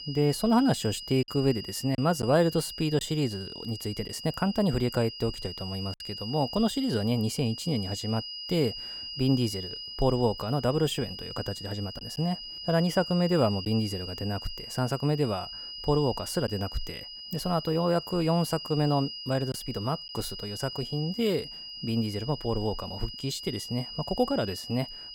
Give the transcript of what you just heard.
いく上でですね、まずワイルドスピードシリーズについてですね、簡単に振り返っておきたいと思いますけども、このシリーズは、ね、2001年に始まって、ビン・ディーゼル、ポール・ウォーカーのダブル主演という形で始まったんですね。ただ2作目ではもうビン・ディーゼルが出なくて、3作目ではポール・ウォーカーすら出なくてで、その後ようやく4作目のワイルドスピードマックスという作品で、ビン・ディゼルもポール・ウォーカーも復帰してですね、まあ、ここからですね